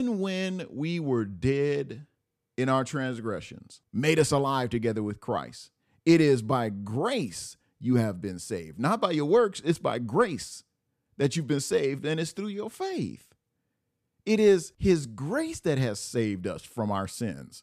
when we were dead, in our transgressions made us alive together with Christ it is by grace you have been saved not by your works it's by grace that you've been saved and it's through your faith it is his grace that has saved us from our sins